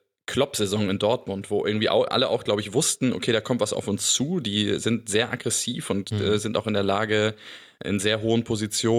Kloppsaison in Dortmund, wo irgendwie alle auch, glaube ich, wussten, okay, da kommt was auf uns zu. Die sind sehr aggressiv und mhm. äh, sind auch in der Lage, in sehr hohen